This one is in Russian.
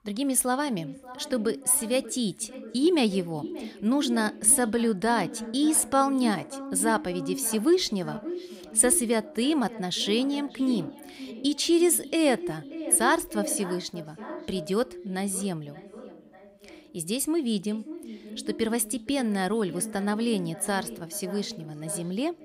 Другими словами, чтобы святить имя Его, нужно соблюдать и исполнять заповеди Всевышнего со святым отношением к ним. И через это Царство Всевышнего придет на Землю. И здесь мы видим, что первостепенная роль в установлении Царства Всевышнего на Земле